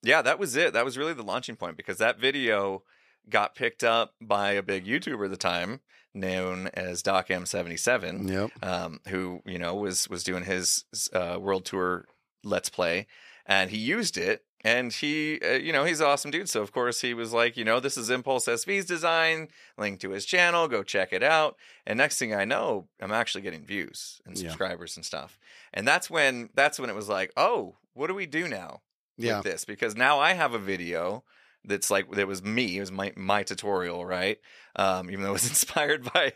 yeah, that was it. That was really the launching point because that video got picked up by a big YouTuber at the time. Known as Doc M seventy seven, who you know was was doing his uh, world tour, let's play, and he used it, and he uh, you know he's an awesome dude. So of course he was like, you know, this is Impulse SV's design. Link to his channel, go check it out. And next thing I know, I'm actually getting views and subscribers yeah. and stuff. And that's when that's when it was like, oh, what do we do now with yeah. this? Because now I have a video that's like it was me it was my my tutorial right um even though it was inspired by